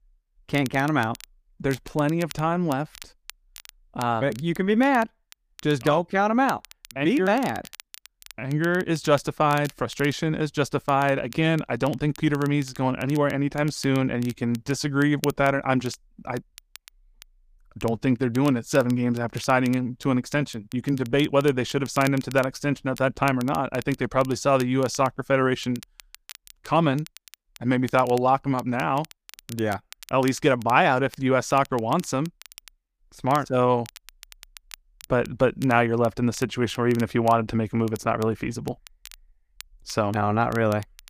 Can't count them out. There's plenty of time left. Uh um, You can be mad, just no. don't count them out. Anger, be mad. Anger is justified. Frustration is justified. Again, I don't think Peter Vermees is going anywhere anytime soon, and you can disagree with that. I'm just I don't think they're doing it seven games after signing him to an extension you can debate whether they should have signed him to that extension at that time or not i think they probably saw the us soccer federation coming and maybe thought well lock him up now yeah at least get a buyout if the us soccer wants him smart so but but now you're left in the situation where even if you wanted to make a move it's not really feasible so no not really